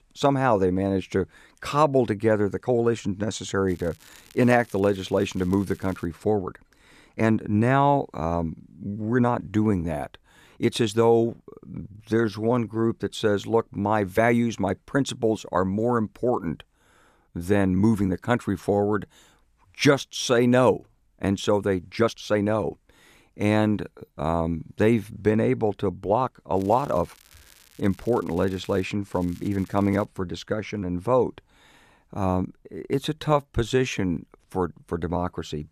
somehow they managed to cobble together the coalitions necessary to enact the legislation to move the country forward. And now um, we're not doing that. It's as though there's one group that says, look, my values, my principles are more important than moving the country forward. Just say no. And so they just say no. And um, they've been able to block a lot of Important legislation from even coming up for discussion and vote. Um, it's a tough position for, for democracy,